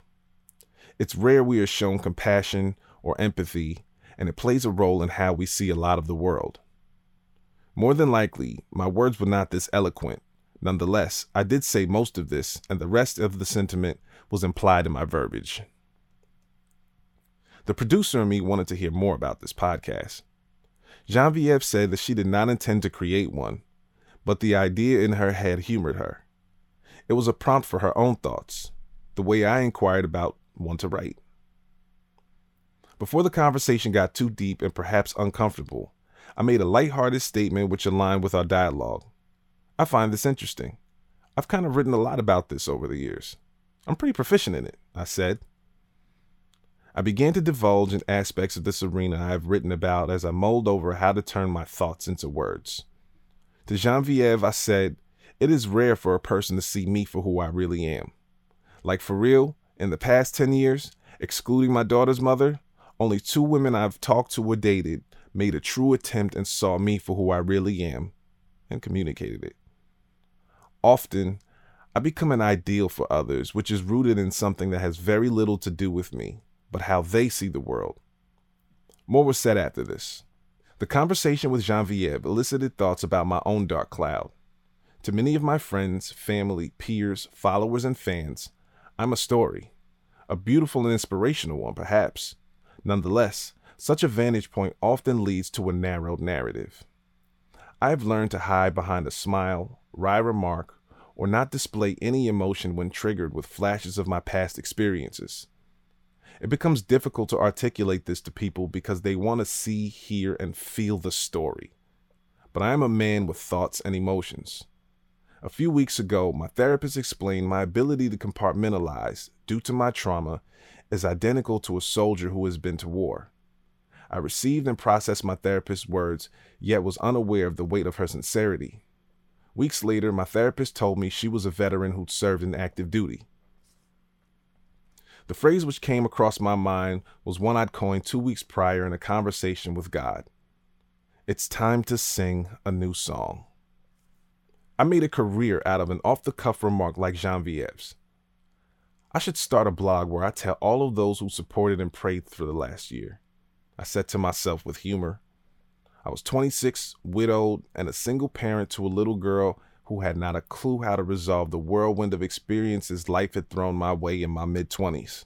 It's rare we are shown compassion or empathy, and it plays a role in how we see a lot of the world. More than likely, my words were not this eloquent. Nonetheless, I did say most of this, and the rest of the sentiment was implied in my verbiage. The producer and me wanted to hear more about this podcast. Genevieve said that she did not intend to create one, but the idea in her head humored her. It was a prompt for her own thoughts, the way I inquired about one to write. Before the conversation got too deep and perhaps uncomfortable, I made a lighthearted statement which aligned with our dialogue. I find this interesting. I've kind of written a lot about this over the years. I'm pretty proficient in it, I said. I began to divulge in aspects of this arena I have written about as I mulled over how to turn my thoughts into words. To Genevieve, I said, it is rare for a person to see me for who I really am. Like for real, in the past 10 years, excluding my daughter's mother, only two women I've talked to or dated made a true attempt and saw me for who I really am and communicated it. Often, I become an ideal for others, which is rooted in something that has very little to do with me, but how they see the world. More was said after this. The conversation with Jean Vierbe elicited thoughts about my own dark cloud. To many of my friends, family, peers, followers, and fans, I'm a story. A beautiful and inspirational one, perhaps. Nonetheless, such a vantage point often leads to a narrow narrative. I've learned to hide behind a smile, wry remark, or not display any emotion when triggered with flashes of my past experiences. It becomes difficult to articulate this to people because they want to see, hear, and feel the story. But I am a man with thoughts and emotions. A few weeks ago, my therapist explained my ability to compartmentalize due to my trauma is identical to a soldier who has been to war. I received and processed my therapist's words, yet was unaware of the weight of her sincerity. Weeks later, my therapist told me she was a veteran who'd served in active duty. The phrase which came across my mind was one I'd coined two weeks prior in a conversation with God It's time to sing a new song. I made a career out of an off-the-cuff remark like Jean Vieve's. I should start a blog where I tell all of those who supported and prayed through the last year. I said to myself with humor. I was 26, widowed, and a single parent to a little girl who had not a clue how to resolve the whirlwind of experiences life had thrown my way in my mid-twenties.